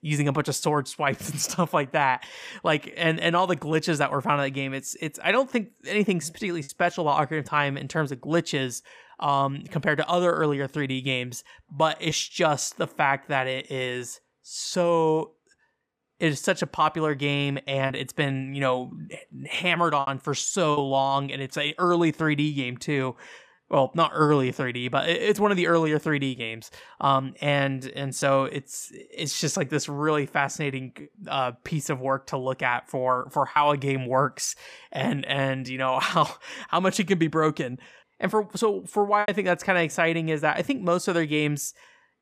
using a bunch of sword swipes and stuff like that. Like, and and all the glitches that were found in that game. It's, it's I don't think anything particularly special about Ocarina of Time in terms of glitches um, compared to other earlier 3D games, but it's just the fact that it is. So it is such a popular game, and it's been you know hammered on for so long, and it's an early 3D game too. Well, not early 3D, but it's one of the earlier 3D games. Um, and and so it's it's just like this really fascinating uh piece of work to look at for for how a game works and and you know how how much it can be broken, and for so for why I think that's kind of exciting is that I think most other games